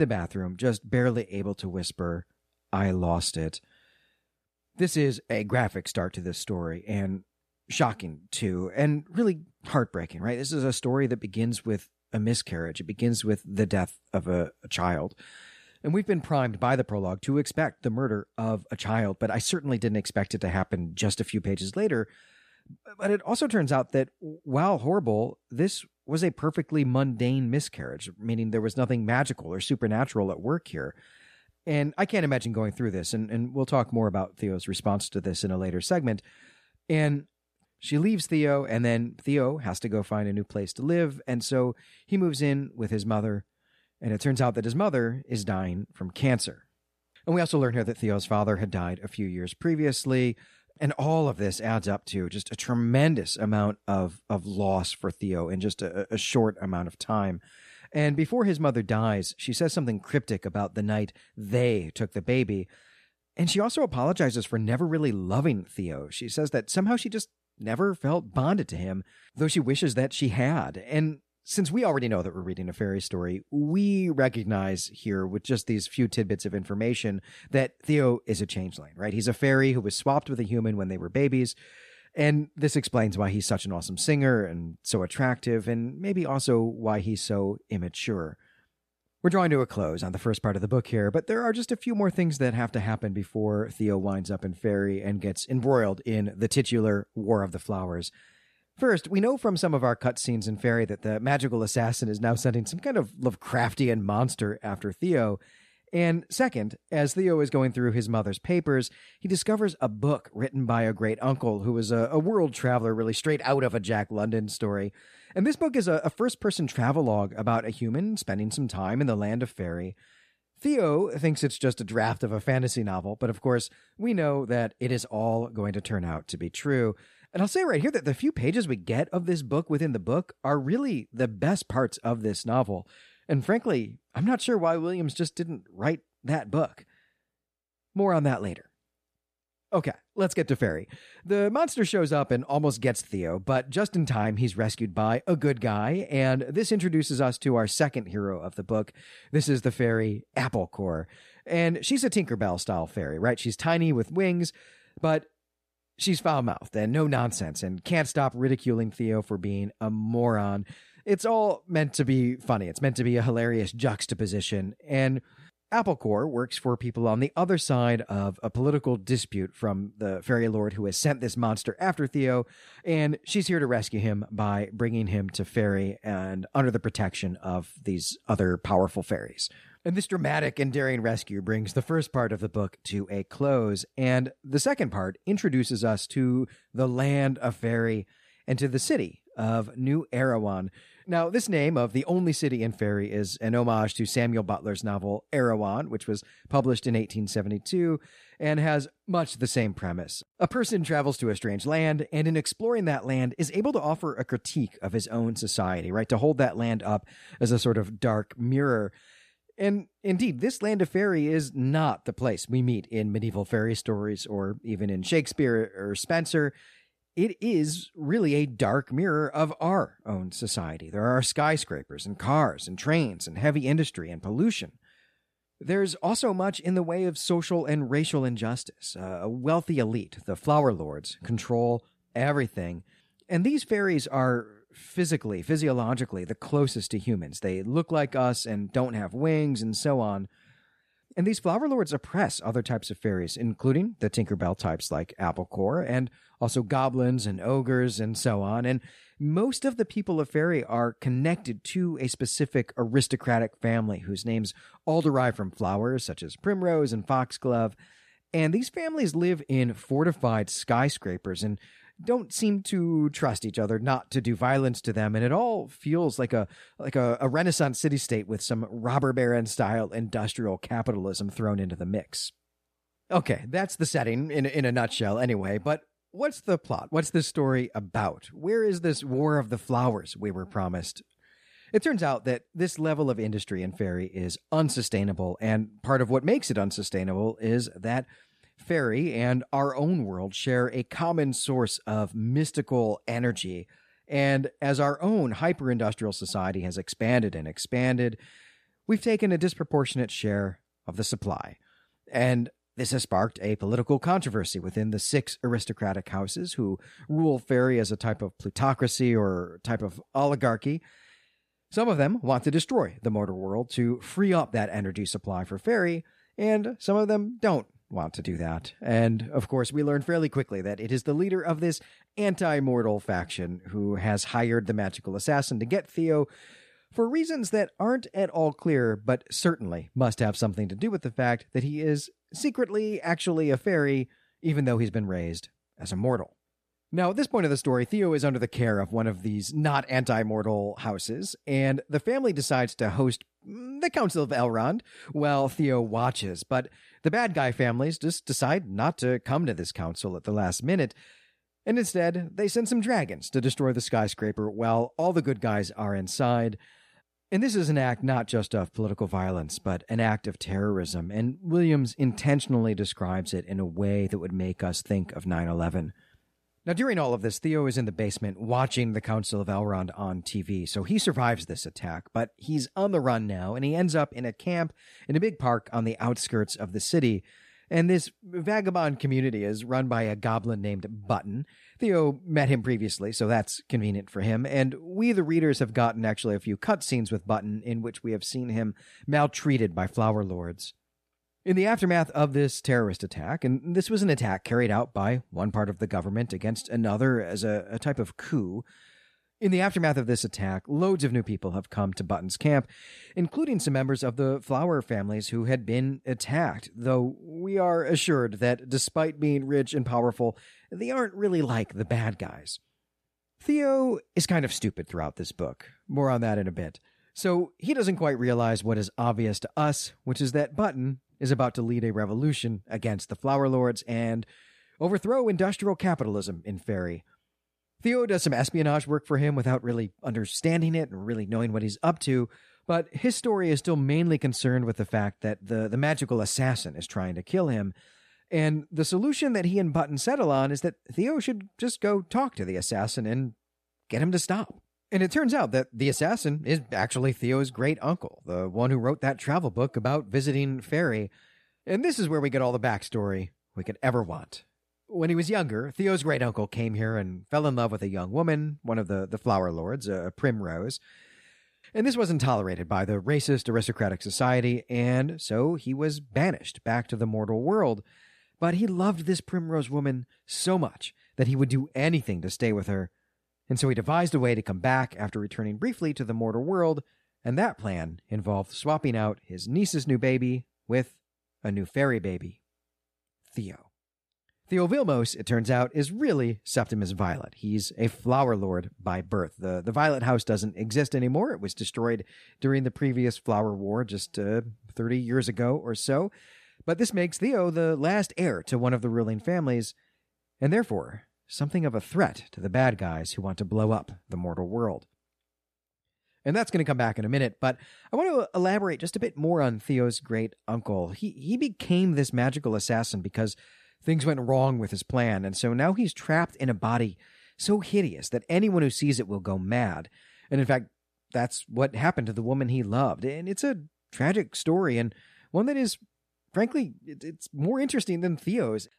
the bathroom, just barely able to whisper, I lost it. This is a graphic start to this story and Shocking too, and really heartbreaking, right? This is a story that begins with a miscarriage. It begins with the death of a, a child. And we've been primed by the prologue to expect the murder of a child, but I certainly didn't expect it to happen just a few pages later. But it also turns out that while horrible, this was a perfectly mundane miscarriage, meaning there was nothing magical or supernatural at work here. And I can't imagine going through this, and, and we'll talk more about Theo's response to this in a later segment. And she leaves Theo, and then Theo has to go find a new place to live. And so he moves in with his mother, and it turns out that his mother is dying from cancer. And we also learn here that Theo's father had died a few years previously. And all of this adds up to just a tremendous amount of, of loss for Theo in just a, a short amount of time. And before his mother dies, she says something cryptic about the night they took the baby. And she also apologizes for never really loving Theo. She says that somehow she just. Never felt bonded to him, though she wishes that she had. And since we already know that we're reading a fairy story, we recognize here with just these few tidbits of information that Theo is a changeling, right? He's a fairy who was swapped with a human when they were babies. And this explains why he's such an awesome singer and so attractive and maybe also why he's so immature. We're drawing to a close on the first part of the book here, but there are just a few more things that have to happen before Theo winds up in Fairy and gets embroiled in the titular War of the Flowers. First, we know from some of our cutscenes in Fairy that the magical assassin is now sending some kind of Lovecraftian monster after Theo. And second, as Theo is going through his mother's papers, he discovers a book written by a great uncle who was a, a world traveler, really straight out of a Jack London story. And this book is a, a first-person travelogue about a human spending some time in the land of fairy. Theo thinks it's just a draft of a fantasy novel, but of course, we know that it is all going to turn out to be true. And I'll say right here that the few pages we get of this book within the book are really the best parts of this novel, and frankly. I'm not sure why Williams just didn't write that book. More on that later. Okay, let's get to Fairy. The monster shows up and almost gets Theo, but just in time, he's rescued by a good guy. And this introduces us to our second hero of the book. This is the fairy, Applecore. And she's a Tinkerbell style fairy, right? She's tiny with wings, but she's foul mouthed and no nonsense and can't stop ridiculing Theo for being a moron. It's all meant to be funny. It's meant to be a hilarious juxtaposition. And Applecore works for people on the other side of a political dispute from the fairy lord who has sent this monster after Theo. And she's here to rescue him by bringing him to fairy and under the protection of these other powerful fairies. And this dramatic and daring rescue brings the first part of the book to a close. And the second part introduces us to the land of fairy and to the city. Of New Erewhon. Now, this name of the only city in fairy is an homage to Samuel Butler's novel Erewhon, which was published in 1872 and has much the same premise: a person travels to a strange land, and in exploring that land, is able to offer a critique of his own society, right? To hold that land up as a sort of dark mirror. And indeed, this land of fairy is not the place we meet in medieval fairy stories, or even in Shakespeare or Spencer. It is really a dark mirror of our own society. There are skyscrapers and cars and trains and heavy industry and pollution. There's also much in the way of social and racial injustice. Uh, a wealthy elite, the flower lords, control everything. And these fairies are physically, physiologically, the closest to humans. They look like us and don't have wings and so on. And these flower lords oppress other types of fairies, including the Tinkerbell types like Applecore and also goblins and ogres and so on. And most of the people of fairy are connected to a specific aristocratic family whose names all derive from flowers such as Primrose and Foxglove. And these families live in fortified skyscrapers and don't seem to trust each other, not to do violence to them, and it all feels like a like a, a Renaissance city state with some robber baron style industrial capitalism thrown into the mix. Okay, that's the setting in in a nutshell, anyway, but what's the plot? What's this story about? Where is this war of the flowers we were promised? It turns out that this level of industry in Fairy is unsustainable, and part of what makes it unsustainable is that Fairy and our own world share a common source of mystical energy. And as our own hyper industrial society has expanded and expanded, we've taken a disproportionate share of the supply. And this has sparked a political controversy within the six aristocratic houses who rule fairy as a type of plutocracy or type of oligarchy. Some of them want to destroy the motor world to free up that energy supply for fairy. And some of them don't. Want to do that. And of course, we learn fairly quickly that it is the leader of this anti-mortal faction who has hired the magical assassin to get Theo for reasons that aren't at all clear, but certainly must have something to do with the fact that he is secretly actually a fairy, even though he's been raised as a mortal. Now, at this point of the story, Theo is under the care of one of these not anti mortal houses, and the family decides to host the Council of Elrond while Theo watches. But the bad guy families just decide not to come to this council at the last minute, and instead, they send some dragons to destroy the skyscraper while all the good guys are inside. And this is an act not just of political violence, but an act of terrorism. And Williams intentionally describes it in a way that would make us think of 9 11. Now during all of this Theo is in the basement watching the Council of Elrond on TV. So he survives this attack, but he's on the run now and he ends up in a camp in a big park on the outskirts of the city and this vagabond community is run by a goblin named Button. Theo met him previously, so that's convenient for him and we the readers have gotten actually a few cut scenes with Button in which we have seen him maltreated by flower lords. In the aftermath of this terrorist attack, and this was an attack carried out by one part of the government against another as a, a type of coup, in the aftermath of this attack, loads of new people have come to Button's camp, including some members of the Flower families who had been attacked, though we are assured that despite being rich and powerful, they aren't really like the bad guys. Theo is kind of stupid throughout this book, more on that in a bit, so he doesn't quite realize what is obvious to us, which is that Button is about to lead a revolution against the flower lords and overthrow industrial capitalism in fairy theo does some espionage work for him without really understanding it and really knowing what he's up to but his story is still mainly concerned with the fact that the, the magical assassin is trying to kill him and the solution that he and button settle on is that theo should just go talk to the assassin and get him to stop and it turns out that the assassin is actually Theo's great-uncle, the one who wrote that travel book about visiting fairy. And this is where we get all the backstory we could ever want. When he was younger, Theo's great-uncle came here and fell in love with a young woman, one of the, the flower lords, a uh, primrose. And this wasn't tolerated by the racist aristocratic society, and so he was banished back to the mortal world. But he loved this primrose woman so much that he would do anything to stay with her. And so he devised a way to come back after returning briefly to the mortal world. And that plan involved swapping out his niece's new baby with a new fairy baby, Theo. Theo Vilmos, it turns out, is really Septimus Violet. He's a flower lord by birth. The, the Violet house doesn't exist anymore. It was destroyed during the previous flower war just uh, 30 years ago or so. But this makes Theo the last heir to one of the ruling families. And therefore, something of a threat to the bad guys who want to blow up the mortal world and that's going to come back in a minute but i want to elaborate just a bit more on theo's great uncle he he became this magical assassin because things went wrong with his plan and so now he's trapped in a body so hideous that anyone who sees it will go mad and in fact that's what happened to the woman he loved and it's a tragic story and one that is frankly it's more interesting than theo's